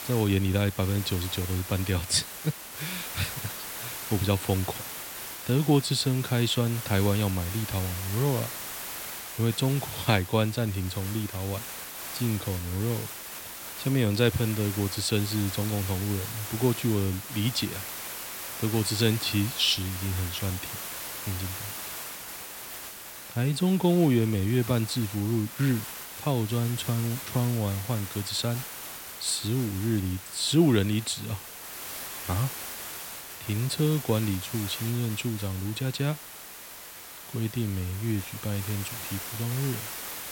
在我眼里大概百分之九十九都是半吊子 。我比较疯狂。德国之声开酸，台湾要买立陶宛牛肉了，因为中国海关暂停从立陶宛进口牛肉。下面有人在喷德国之声是中共同路人啊，不过据我的理解啊，德国之声其实已经很酸挺民进党。台中公务员每月半制服入日套装穿穿完换格子衫，十五日里十五人离职啊啊！停车管理处新任处长卢佳佳规定每月举办一天主题服装日、啊